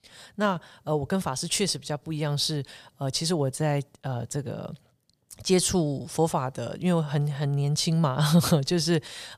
。那呃，我跟法师确实比较不一样是，是呃，其实我在呃这个。接触佛法的，因为我很很年轻嘛，呵呵就是